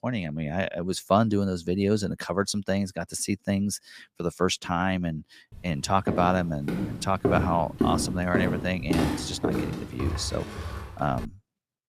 i mean i it was fun doing those videos and it covered some things got to see things for the first time and and talk about them, and, and talk about how awesome they are and everything, and it's just not getting the views. So, mm-hmm.